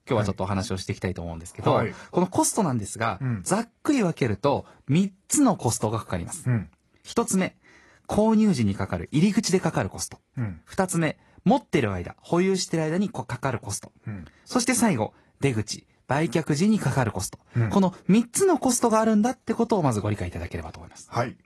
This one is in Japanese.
今日はちょっとお話をしていきたいと思うんですけど、はい、このコストなんですがざっくり分けると3つのコストがかかります、うん、1つ目購入時にかかる入り口でかかるコスト、うん、2つ目持ってる間保有してる間にかかるコスト、うん、そして最後出口売却時にかかるコスト、うん、この3つのコストがあるんだってことをまずご理解いただければと思いますはい